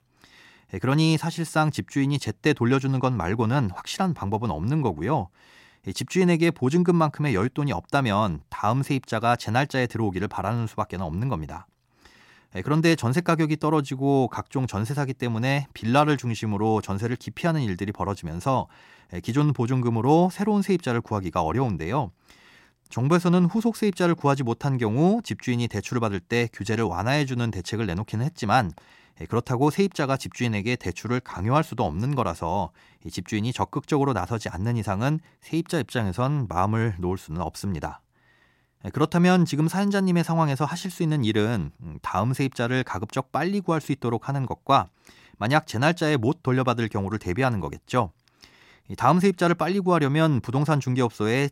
그러니 사실상 집주인이 제때 돌려주는 것 말고는 확실한 방법은 없는 거고요. 집주인에게 보증금만큼의 열 돈이 없다면 다음 세입자가 제 날짜에 들어오기를 바라는 수밖에 없는 겁니다. 그런데 전세 가격이 떨어지고 각종 전세 사기 때문에 빌라를 중심으로 전세를 기피하는 일들이 벌어지면서 기존 보증금으로 새로운 세입자를 구하기가 어려운데요. 정부에서는 후속 세입자를 구하지 못한 경우 집주인이 대출을 받을 때 규제를 완화해주는 대책을 내놓기는 했지만 그렇다고 세입자가 집주인에게 대출을 강요할 수도 없는 거라서 집주인이 적극적으로 나서지 않는 이상은 세입자 입장에선 마음을 놓을 수는 없습니다. 그렇다면 지금 사연자님의 상황에서 하실 수 있는 일은 다음 세입자를 가급적 빨리 구할 수 있도록 하는 것과 만약 제 날짜에 못 돌려받을 경우를 대비하는 거겠죠. 다음 세입자를 빨리 구하려면 부동산 중개업소에